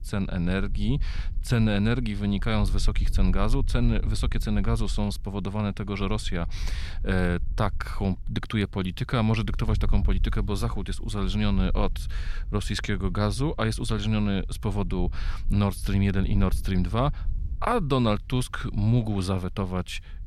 cen energii, ceny energii wynikają z wysokich cen gazu. Ceny, wysokie ceny gazu są spowodowane tego, że Rosja e, tak dyktuje politykę, a może dyktować taką politykę, bo zachód jest uzależniony od rosyjskiego gazu, a jest uzależniony z powodu Nord Stream 1 i Nord Stream 2, a Donald Tusk mógł zawetować